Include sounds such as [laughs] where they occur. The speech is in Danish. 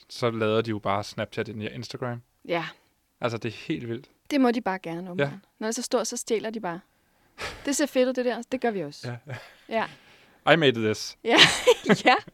så lavede de jo bare Snapchat ind i Instagram. Ja. Altså, det er helt vildt. Det må de bare gerne. Nu, ja. Når det er så stort, så stjæler de bare. Det ser fedt ud, det der. Det gør vi også. Ja. Ja. I made it this. Ja. [laughs] ja,